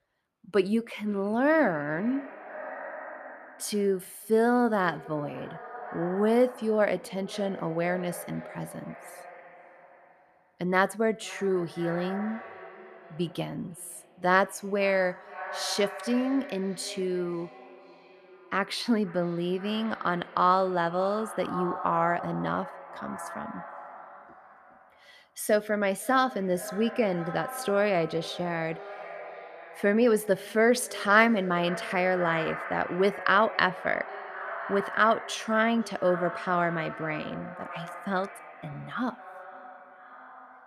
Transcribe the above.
But you can learn to fill that void with your attention, awareness, and presence. And that's where true healing begins. That's where shifting into actually believing on all levels that you are enough comes from so for myself in this weekend that story i just shared for me it was the first time in my entire life that without effort without trying to overpower my brain that i felt enough